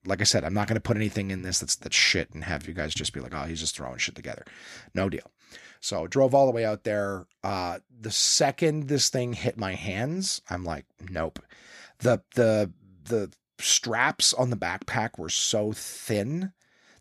Like I said, I'm not gonna put anything in this that's that shit and have you guys just be like, oh, he's just throwing shit together. No deal. So I drove all the way out there uh, the second this thing hit my hands I'm like nope the the the straps on the backpack were so thin